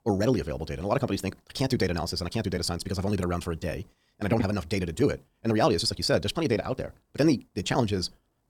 or readily available data. And a lot of companies think I can't do data analysis and I can't do data science because I've only been around for a day, and I don't have enough data to do it. And the reality is, just like you said, there's plenty of data out there. But then the, the challenge is